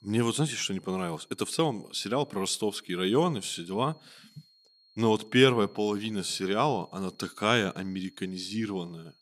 Мне вот знаете, что не понравилось? Это в целом сериал про ростовские районы, все дела. Но вот первая половина сериала, она такая американизированная.